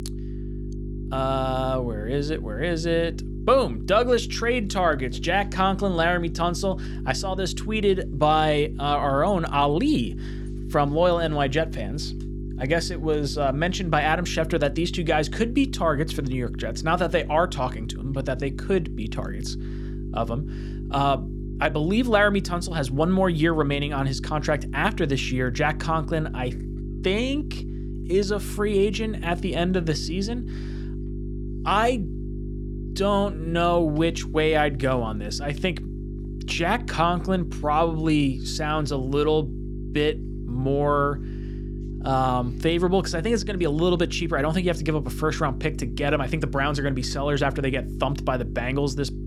where is it? Where is it? Boom. Douglas trade targets, Jack Conklin, Laramie Tunsell. I saw this tweeted by uh, our own Ali from Loyal NY Jet Fans. I guess it was uh, mentioned by Adam Schefter that these two guys could be targets for the New York Jets. Not that they are talking to him, but that they could be targets of him. Uh, I believe Laramie Tunsil has one more year remaining on his contract after this year. Jack Conklin, I think, is a free agent at the end of the season. I don't know which way I'd go on this. I think Jack Conklin probably sounds a little bit more um favorable cuz i think it's going to be a little bit cheaper. I don't think you have to give up a first round pick to get him. I think the Browns are going to be sellers after they get thumped by the Bengals this